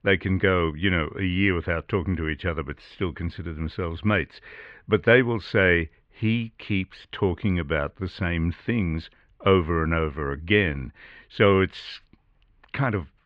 they can go, you know, a year without talking to each other, but still consider themselves mates. But they will say, he keeps talking about the same things over and over again. So it's kind of